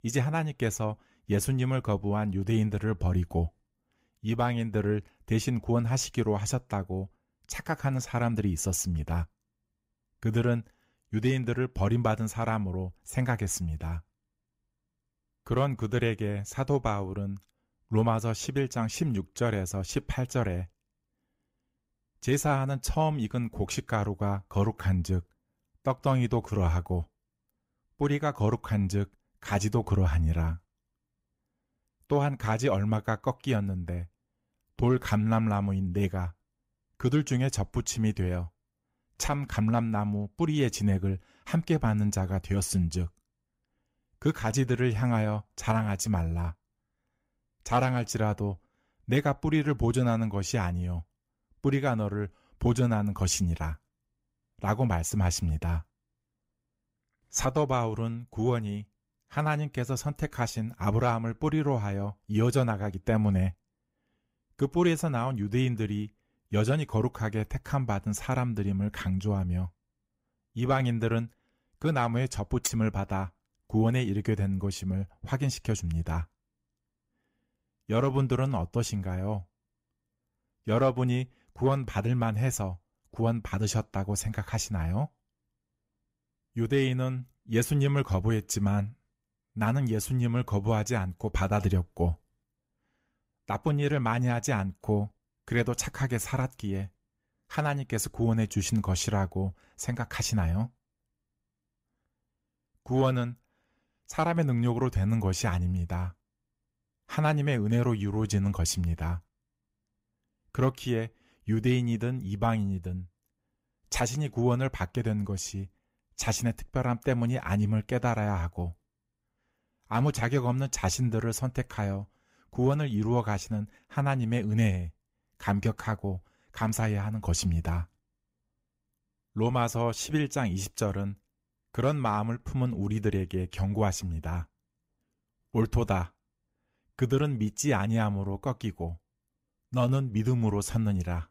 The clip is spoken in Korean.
이제 하나님께서 예수님을 거부한 유대인들을 버리고 이방인들을 대신 구원하시기로 하셨다고 착각하는 사람들이 있었습니다. 그들은 유대인들을 버림받은 사람으로 생각했습니다. 그런 그들에게 사도 바울은 로마서 11장 16절에서 18절에 "제사하는 처음 익은 곡식가루가 거룩한즉 떡덩이도 그러하고 뿌리가 거룩한즉 가지도 그러하니라. 또한 가지 얼마가 꺾이였는데" 돌 감람나무인 내가 그들 중에 접붙임이 되어 참 감람나무 뿌리의 진액을 함께 받는 자가 되었은즉 그 가지들을 향하여 자랑하지 말라. 자랑할지라도 내가 뿌리를 보존하는 것이 아니요. 뿌리가 너를 보존하는 것이니라. 라고 말씀하십니다. 사도바울은 구원이 하나님께서 선택하신 아브라함을 뿌리로 하여 이어져 나가기 때문에 그 뿌리에서 나온 유대인들이 여전히 거룩하게 택함 받은 사람들임을 강조하며 이방인들은 그 나무의 접붙임을 받아 구원에 이르게 된 것임을 확인시켜 줍니다. 여러분들은 어떠신가요? 여러분이 구원 받을 만해서 구원 받으셨다고 생각하시나요? 유대인은 예수님을 거부했지만 나는 예수님을 거부하지 않고 받아들였고. 나쁜 일을 많이 하지 않고 그래도 착하게 살았기에 하나님께서 구원해 주신 것이라고 생각하시나요? 구원은 사람의 능력으로 되는 것이 아닙니다. 하나님의 은혜로 이루어지는 것입니다. 그렇기에 유대인이든 이방인이든 자신이 구원을 받게 된 것이 자신의 특별함 때문이 아님을 깨달아야 하고 아무 자격 없는 자신들을 선택하여 구원을 이루어 가시는 하나님의 은혜에 감격하고 감사해야 하는 것입니다.로마서 11장 20절은 그런 마음을 품은 우리들에게 경고하십니다. 옳도다. 그들은 믿지 아니함으로 꺾이고 너는 믿음으로 섰느니라.